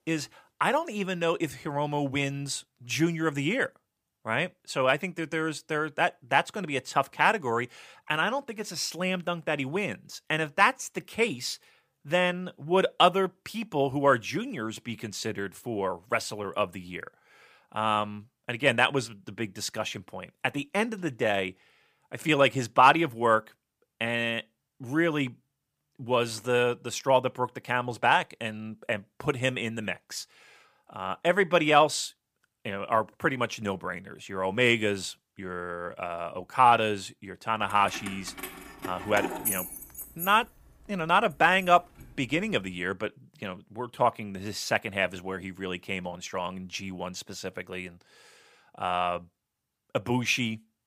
is I don't even know if Hiromo wins junior of the year. Right, so I think that there's there that that's going to be a tough category, and I don't think it's a slam dunk that he wins. And if that's the case, then would other people who are juniors be considered for Wrestler of the Year? Um, and again, that was the big discussion point. At the end of the day, I feel like his body of work and really was the the straw that broke the camel's back and and put him in the mix. Uh, everybody else. You know are pretty much no brainers your omegas your uh, okadas your tanahashis uh, who had you know not you know not a bang up beginning of the year but you know we're talking his second half is where he really came on strong in G1 specifically and abushi uh,